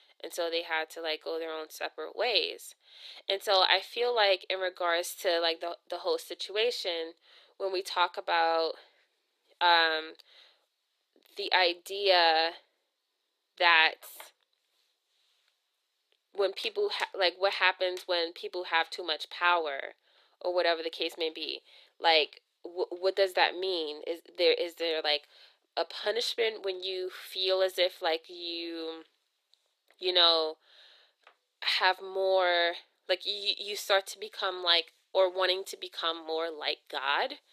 and so they had to like go their own separate ways and so i feel like in regards to like the, the whole situation when we talk about um the idea that when people ha- like what happens when people have too much power or whatever the case may be like w- what does that mean is there is there like a punishment when you feel as if like you you know have more like y- you start to become like or wanting to become more like god